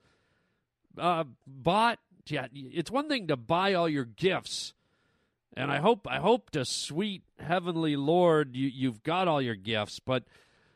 uh, bought, yeah. It's one thing to buy all your gifts, and I hope I hope to sweet heavenly Lord, you, you've got all your gifts, but